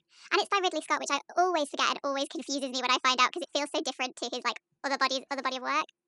and it's by ridley scott which i always forget and always confuses me when i find out because it feels so different to his like other bodies other body of work